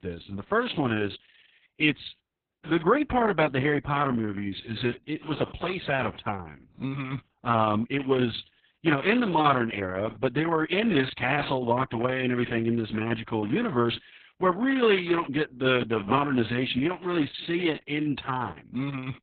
this. And the first one is it's. The great part about the Harry Potter movies is that it was a place out of time. Mm-hmm. Um, it was, you know, in the modern era, but they were in this castle locked away and everything in this magical universe where really you don't get the the modernization. You don't really see it in time.